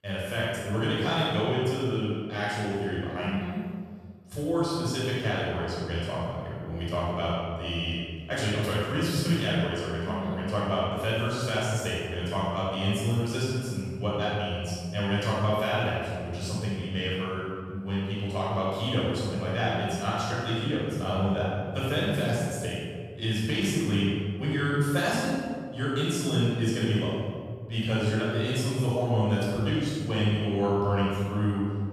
and effect. And We're going to kind of go into the actual theory behind mm-hmm. it. Four specific categories that we're going to talk about here when we talk about the Actually, I'm sorry, three specific categories that we're going to talk mm-hmm. about. We're going to talk about the fed versus fasted state. We're going to talk about the insulin resistance and what that means. And we're going to talk about fat adaption, which is something that you may have heard when people talk about keto or something like mm-hmm. that. It's not strictly keto, it's not only that. The fed and fasted state is basically when you're fasted, your insulin is going to be low because your insulin's the hormone that's produced when you're burning through.